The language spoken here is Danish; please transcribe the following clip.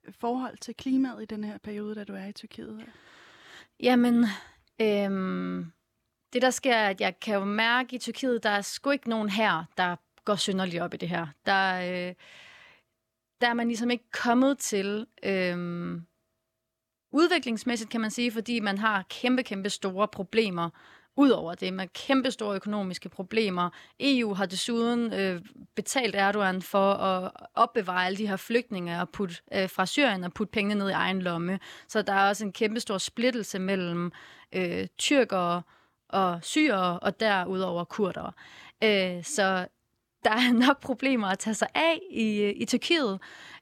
forhold til klimaet i den her periode, da du er i Tyrkiet? Jamen, øh, det der sker at jeg kan jo mærke at i Tyrkiet, der er sgu ikke nogen her, der går synderligt op i det her. Der, øh, der er man ligesom ikke kommet til øh, udviklingsmæssigt, kan man sige, fordi man har kæmpe, kæmpe store problemer, udover det med kæmpestore økonomiske problemer. EU har desuden øh, betalt Erdogan for at opbevare alle de her flygtninge øh, fra Syrien og putte pengene ned i egen lomme. Så der er også en kæmpestor splittelse mellem øh, tyrkere og syrere og derudover kurder. Øh, så der er nok problemer at tage sig af i, øh, i Tyrkiet.